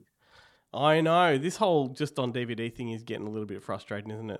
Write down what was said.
I know. This whole just on DVD thing is getting a little bit frustrating, isn't